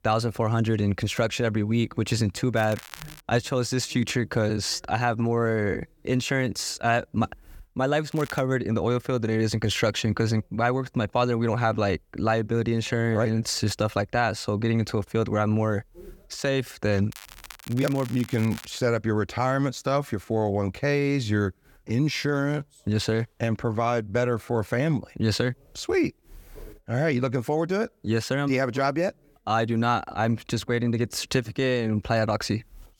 four hundred in construction every week, which isn't too bad. I chose this future because I have more insurance. I, my my life more covered in the oil field than it is in construction. Because I work with my father, we don't have like liability insurance and right. stuff like that. So getting into a field where I'm more safe than we have more, you can set up your retirement stuff, your four hundred one ks, your insurance. Yes, sir. And provide better for family. Yes, sir. Sweet. All right, you looking forward to it? Yes, sir. Do I'm, you have a job yet? I do not. I'm just waiting to get the certificate and apply at Oxy.